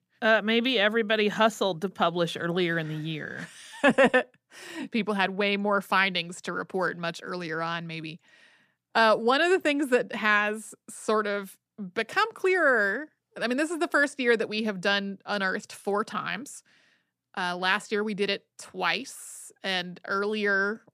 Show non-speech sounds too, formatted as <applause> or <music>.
Uh, maybe everybody hustled to publish earlier in the year. <laughs> <laughs> People had way more findings to report much earlier on, maybe. Uh, one of the things that has sort of become clearer I mean, this is the first year that we have done Unearthed four times. Uh, last year we did it twice. And earlier